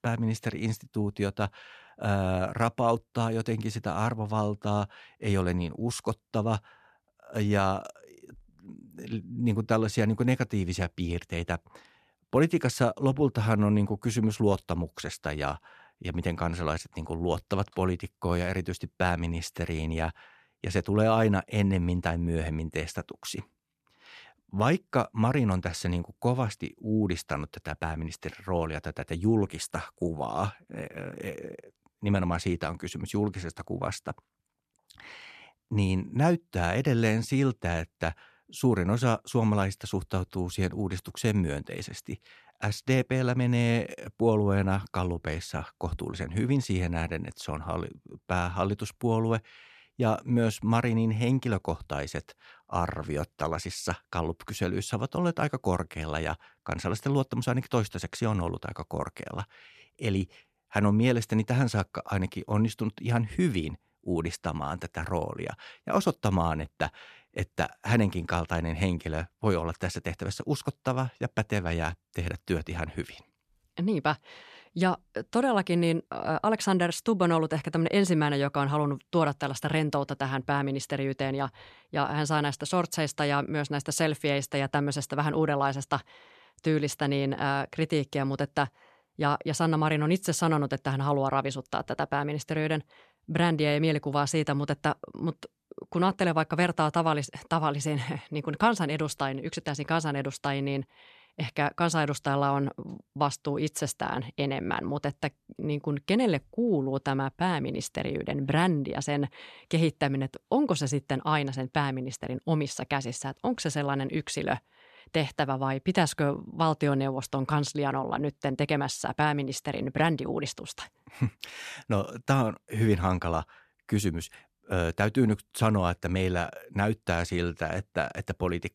pääministeri-instituutiota, rapauttaa jotenkin sitä arvovaltaa, ei ole niin uskottava ja niin kuin tällaisia negatiivisia piirteitä. Politiikassa lopultahan on kysymys luottamuksesta ja ja miten kansalaiset luottavat poliitikkoon ja erityisesti pääministeriin, ja se tulee aina ennemmin tai myöhemmin testatuksi. Vaikka Marin on tässä kovasti uudistanut tätä pääministerin roolia, tätä julkista kuvaa, nimenomaan siitä on kysymys julkisesta kuvasta, niin näyttää edelleen siltä, että suurin osa suomalaisista suhtautuu siihen uudistukseen myönteisesti – SDPllä menee puolueena kallupeissa kohtuullisen hyvin siihen nähden, että se on halli- päähallituspuolue. Ja myös Marinin henkilökohtaiset arviot tällaisissa kallupkyselyissä ovat olleet aika korkealla ja kansalaisten luottamus ainakin toistaiseksi on ollut aika korkealla. Eli hän on mielestäni tähän saakka ainakin onnistunut ihan hyvin uudistamaan tätä roolia ja osoittamaan, että, että hänenkin kaltainen henkilö voi olla tässä tehtävässä uskottava ja pätevä ja tehdä työt ihan hyvin. Niinpä. Ja todellakin niin Alexander Stubb on ollut ehkä tämmöinen ensimmäinen, joka on halunnut tuoda tällaista rentoutta tähän pääministeriyteen. Ja, ja hän saa näistä sortseista ja myös näistä selfieistä ja tämmöisestä vähän uudenlaisesta tyylistä niin äh, kritiikkiä. Mut että, ja, ja Sanna Marin on itse sanonut, että hän haluaa ravisuttaa tätä pääministeriöiden brändiä ja mielikuvaa siitä. Mutta mut kun ajattelee vaikka vertaa tavallis, tavallisiin niin kansanedustajiin, yksittäisiin kansanedustajiin, niin ehkä kansanedustajalla on vastuu itsestään enemmän, mutta että niin kuin kenelle kuuluu tämä pääministeriyden brändi ja sen kehittäminen, että onko se sitten aina sen pääministerin omissa käsissä, että onko se sellainen yksilö, tehtävä vai pitäisikö valtioneuvoston kanslian olla nyt tekemässä pääministerin brändiuudistusta? No tämä on hyvin hankala kysymys. Täytyy nyt sanoa, että meillä näyttää siltä, että, että